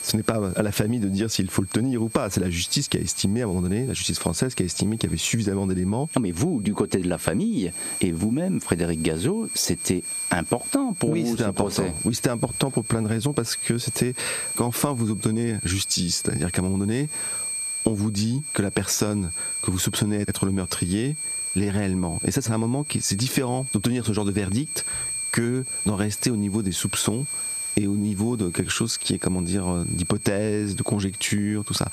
Ce n'est pas à la famille de dire s'il faut le tenir ou pas. C'est la justice qui a estimé, à un moment donné, la justice française qui a estimé qu'il y avait suffisamment d'éléments. Mais vous, du côté de la famille et vous-même, Frédéric Gazot, c'était important pour oui, vous, c'était ce important. Procès. Oui, c'était important pour plein de raisons parce que c'était qu'enfin vous obtenez justice. C'est-à-dire qu'à un moment donné, on vous dit que la personne que vous soupçonnez être le meurtrier, les réellement. Et ça, c'est un moment qui, c'est différent d'obtenir ce genre de verdict que d'en rester au niveau des soupçons et au niveau de quelque chose qui est, comment dire, d'hypothèse, de conjecture, tout ça.